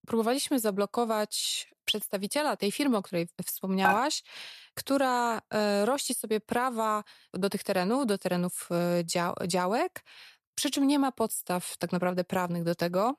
Próbowaliśmy zablokować, Przedstawiciela tej firmy, o której wspomniałaś, która rości sobie prawa do tych terenów, do terenów dzia- działek, przy czym nie ma podstaw, tak naprawdę, prawnych do tego.